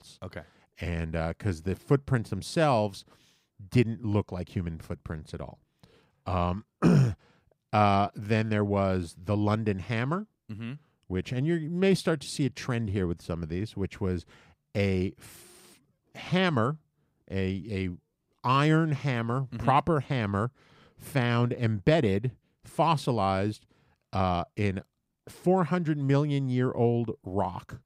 Okay. And because uh, the footprints themselves didn't look like human footprints at all. Um uh, then there was the London hammer, mm-hmm. which and you may start to see a trend here with some of these, which was a Hammer, a a iron hammer, mm-hmm. proper hammer, found embedded, fossilized uh, in four hundred million year old rock.